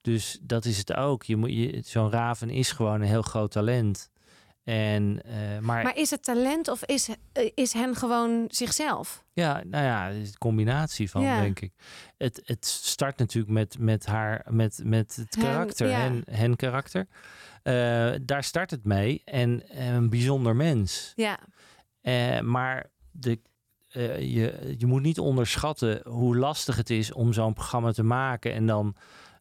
Dus dat is het ook. Je moet je, zo'n raven is gewoon een heel groot talent. En, uh, maar... maar is het talent of is, uh, is hen gewoon zichzelf? Ja, nou ja, het is een combinatie van, ja. denk ik. Het, het start natuurlijk met, met haar, met, met het karakter, hen karakter. Ja. Hen, hen karakter. Uh, daar start het mee en een bijzonder mens. Ja. Uh, maar de, uh, je, je moet niet onderschatten hoe lastig het is om zo'n programma te maken en dan